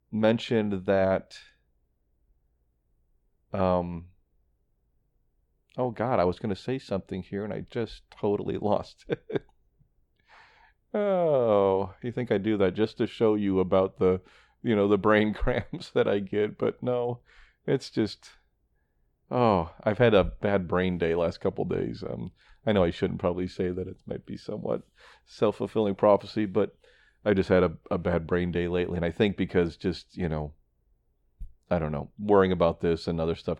mentioned that um Oh God, I was gonna say something here and I just totally lost it. oh you think I do that just to show you about the you know, the brain cramps that I get, but no. It's just Oh, I've had a bad brain day last couple of days. Um I know I shouldn't probably say that it might be somewhat self fulfilling prophecy, but I just had a a bad brain day lately, and I think because just, you know, I don't know, worrying about this and other